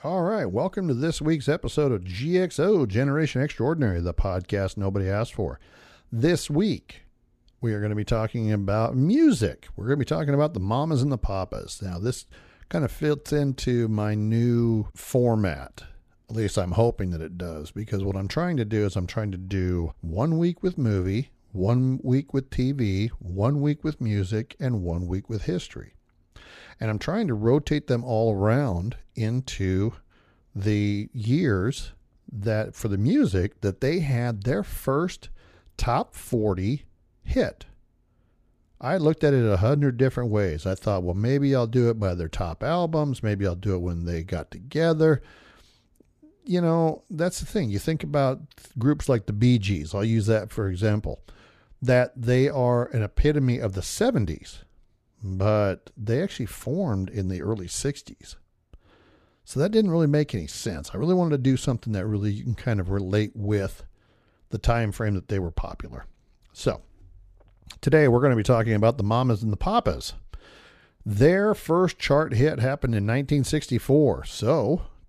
all right welcome to this week's episode of gxo generation extraordinary the podcast nobody asked for this week we are going to be talking about music we're going to be talking about the mamas and the papas now this kind of fits into my new format at least i'm hoping that it does because what i'm trying to do is i'm trying to do one week with movie one week with TV, one week with music, and one week with history. And I'm trying to rotate them all around into the years that for the music that they had their first top 40 hit. I looked at it a hundred different ways. I thought, well, maybe I'll do it by their top albums, maybe I'll do it when they got together. You know, that's the thing. You think about groups like the Bee Gees, I'll use that for example that they are an epitome of the 70s but they actually formed in the early 60s so that didn't really make any sense i really wanted to do something that really you can kind of relate with the time frame that they were popular so today we're going to be talking about the mamas and the papas their first chart hit happened in 1964 so